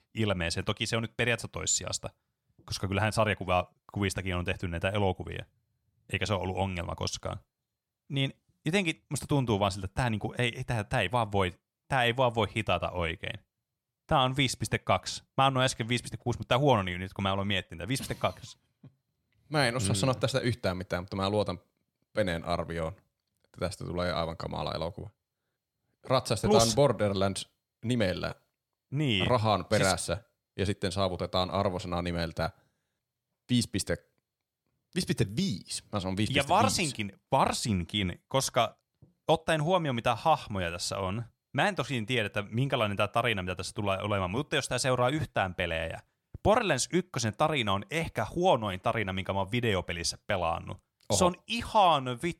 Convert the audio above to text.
ilmeeseen, toki se on nyt periaatteessa toissijasta, koska kyllähän sarjakuva- kuvistakin on tehty näitä elokuvia. Eikä se ole ollut ongelma koskaan. Niin jotenkin minusta tuntuu vaan siltä, että tämä niinku, ei, tää, tää ei, ei vaan voi hitata oikein. Tämä on 5.2. Mä annoin äsken 5.6, mutta tämä on nyt, niin, kun mä olen miettinyt 5.2. Mä en osaa hmm. sanoa tästä yhtään mitään, mutta mä luotan Peneen arvioon, että tästä tulee aivan kamala elokuva. Ratsastetaan Borderlands nimellä. Niin. Rahan perässä. Siis... Ja sitten saavutetaan arvosana nimeltä 5.2. 5.5. Ja varsinkin, varsinkin, koska ottaen huomioon mitä hahmoja tässä on, mä en tosiaan tiedä, että minkälainen tämä tarina mitä tässä tulee olemaan, mutta jos tää seuraa yhtään pelejä, Borderlands 1. tarina on ehkä huonoin tarina, minkä mä oon videopelissä pelaannut. Oho. Se on ihan